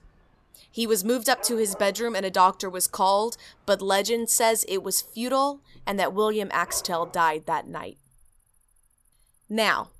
He was moved up to his bedroom and a doctor was called, but legend says it was futile and that William Axtell died that night. Now,